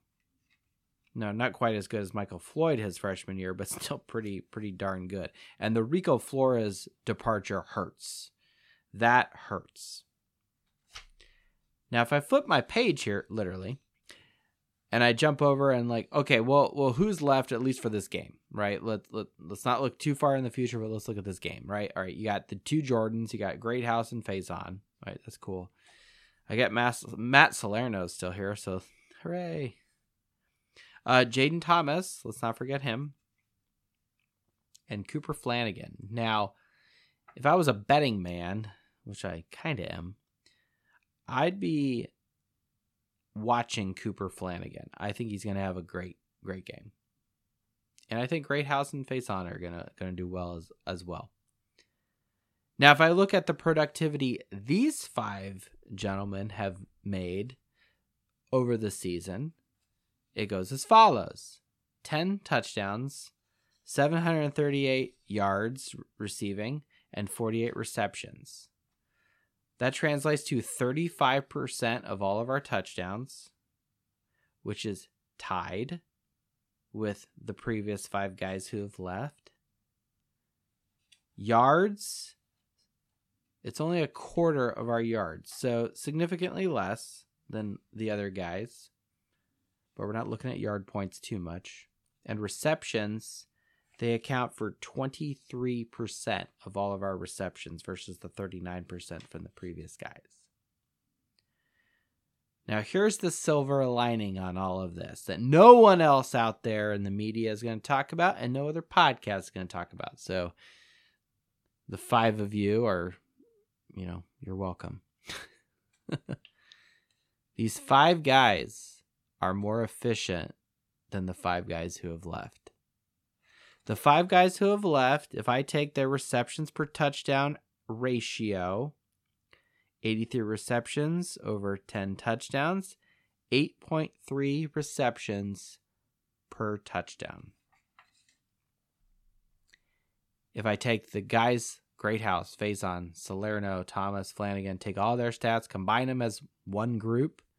No, not quite as good as Michael Floyd his freshman year, but still pretty, pretty darn good. And the Rico Flores departure hurts. That hurts. Now, if I flip my page here, literally, and I jump over and like, okay, well, well, who's left, at least for this game, right? Let, let, let's not look too far in the future, but let's look at this game, right? All right, you got the two Jordans. You got Great House and Faison, right? That's cool. I got Mas- Matt Salerno is still here, so hooray. Uh, Jaden Thomas, let's not forget him. And Cooper Flanagan. Now, if I was a betting man, which I kind of am. I'd be watching Cooper Flanagan. I think he's going to have a great, great game. And I think Great House and Face Honor are going to, going to do well as, as well. Now, if I look at the productivity these five gentlemen have made over the season, it goes as follows. 10 touchdowns, 738 yards receiving, and 48 receptions. That translates to 35% of all of our touchdowns, which is tied with the previous five guys who have left. Yards, it's only a quarter of our yards, so significantly less than the other guys, but we're not looking at yard points too much. And receptions, they account for 23% of all of our receptions versus the 39% from the previous guys. Now, here's the silver lining on all of this that no one else out there in the media is going to talk about, and no other podcast is going to talk about. So, the five of you are, you know, you're welcome. These five guys are more efficient than the five guys who have left. The five guys who have left, if I take their receptions per touchdown ratio, 83 receptions over 10 touchdowns, 8.3 receptions per touchdown. If I take the guys, Great House, Faison, Salerno, Thomas, Flanagan, take all their stats, combine them as one group,